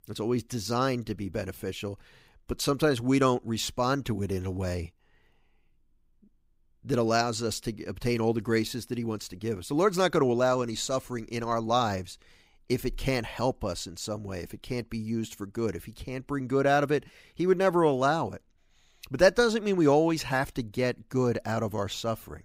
it's always designed to be beneficial. But sometimes we don't respond to it in a way that allows us to obtain all the graces that he wants to give us the lord's not going to allow any suffering in our lives if it can't help us in some way if it can't be used for good if he can't bring good out of it he would never allow it but that doesn't mean we always have to get good out of our